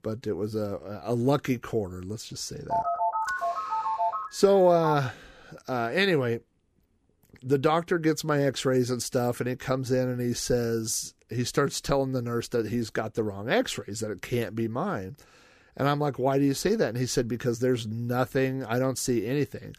but it was a, a lucky quarter, let's just say that. So, uh, uh, anyway. The doctor gets my X-rays and stuff, and he comes in and he says he starts telling the nurse that he's got the wrong X-rays that it can't be mine, and I'm like, why do you say that? And he said because there's nothing, I don't see anything.